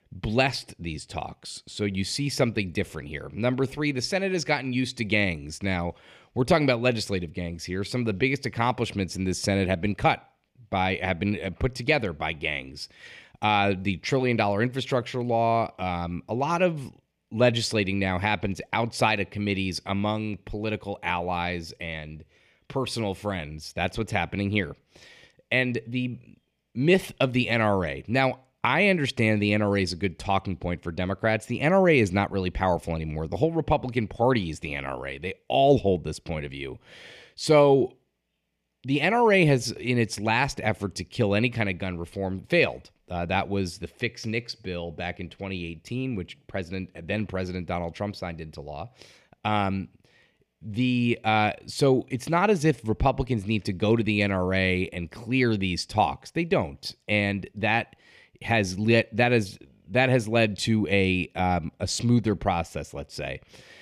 Blessed these talks. So you see something different here. Number three, the Senate has gotten used to gangs. Now, we're talking about legislative gangs here. Some of the biggest accomplishments in this Senate have been cut by, have been put together by gangs. Uh, the trillion dollar infrastructure law. Um, a lot of legislating now happens outside of committees among political allies and personal friends. That's what's happening here. And the myth of the NRA. Now, I understand the NRA is a good talking point for Democrats. The NRA is not really powerful anymore. The whole Republican Party is the NRA. They all hold this point of view. So, the NRA has, in its last effort to kill any kind of gun reform, failed. Uh, that was the Fix Nix bill back in 2018, which President, then President Donald Trump signed into law. Um, the uh, So, it's not as if Republicans need to go to the NRA and clear these talks. They don't. And that has lit, that is that has led to a um, a smoother process, let's say.